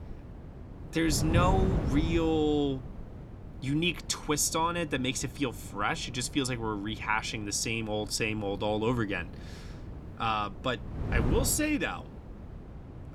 There's no real unique twist on it that makes it feel fresh. It just feels like we're rehashing the same old, same old all over again. Uh, but. I will say though,